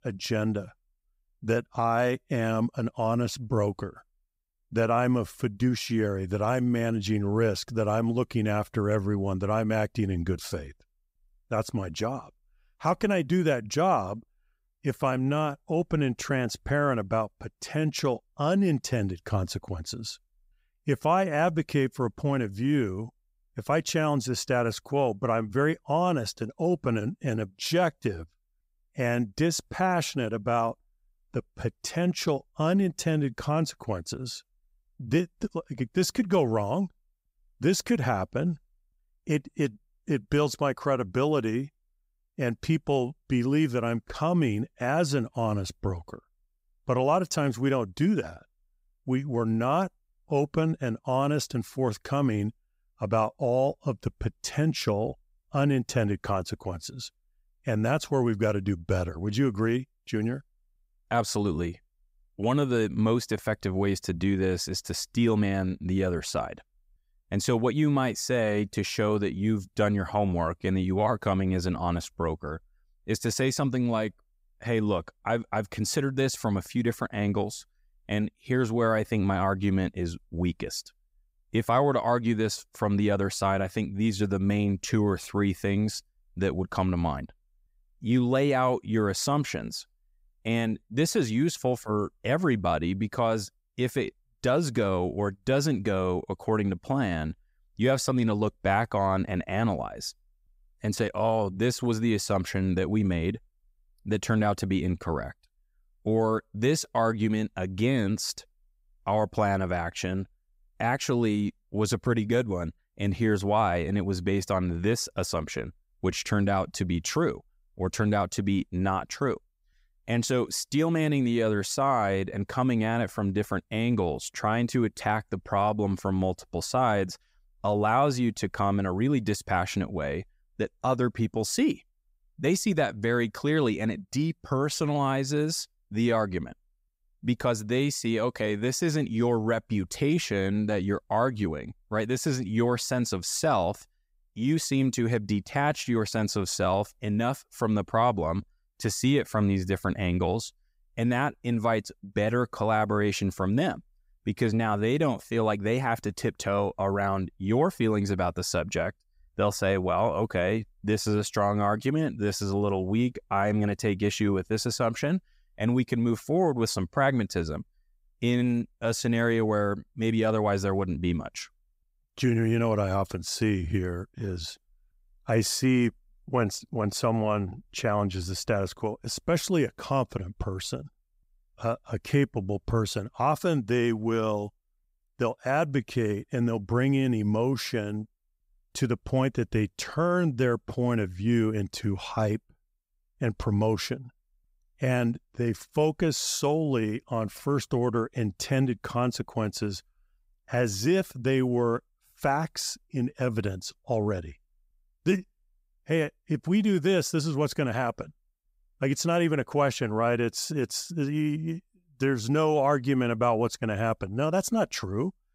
agenda that i am an honest broker that i'm a fiduciary that i'm managing risk that i'm looking after everyone that i'm acting in good faith that's my job how can i do that job if I'm not open and transparent about potential unintended consequences, if I advocate for a point of view, if I challenge the status quo, but I'm very honest and open and, and objective and dispassionate about the potential unintended consequences, this could go wrong. This could happen. It, it, it builds my credibility. And people believe that I'm coming as an honest broker. But a lot of times we don't do that. We we're not open and honest and forthcoming about all of the potential unintended consequences. And that's where we've got to do better. Would you agree, Junior? Absolutely. One of the most effective ways to do this is to steel man the other side. And so, what you might say to show that you've done your homework and that you are coming as an honest broker is to say something like, Hey, look, I've, I've considered this from a few different angles, and here's where I think my argument is weakest. If I were to argue this from the other side, I think these are the main two or three things that would come to mind. You lay out your assumptions, and this is useful for everybody because if it does go or doesn't go according to plan, you have something to look back on and analyze and say, oh, this was the assumption that we made that turned out to be incorrect. Or this argument against our plan of action actually was a pretty good one. And here's why. And it was based on this assumption, which turned out to be true or turned out to be not true. And so, steel manning the other side and coming at it from different angles, trying to attack the problem from multiple sides, allows you to come in a really dispassionate way that other people see. They see that very clearly and it depersonalizes the argument because they see, okay, this isn't your reputation that you're arguing, right? This isn't your sense of self. You seem to have detached your sense of self enough from the problem to see it from these different angles and that invites better collaboration from them because now they don't feel like they have to tiptoe around your feelings about the subject they'll say well okay this is a strong argument this is a little weak i'm going to take issue with this assumption and we can move forward with some pragmatism in a scenario where maybe otherwise there wouldn't be much junior you know what i often see here is i see when, when someone challenges the status quo especially a confident person a, a capable person often they will they'll advocate and they'll bring in emotion to the point that they turn their point of view into hype and promotion and they focus solely on first order intended consequences as if they were facts in evidence already Hey, if we do this, this is what's going to happen. Like it's not even a question, right? It's, it's, there's no argument about what's going to happen. No, that's not true.